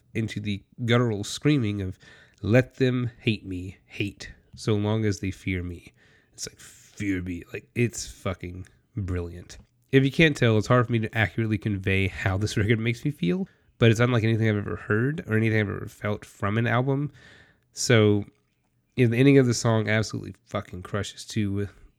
into the guttural screaming of, let them hate me, hate, so long as they fear me. It's like, fear me. Like, it's fucking brilliant. If you can't tell, it's hard for me to accurately convey how this record makes me feel, but it's unlike anything I've ever heard or anything I've ever felt from an album. So, in you know, the ending of the song, absolutely fucking crushes too with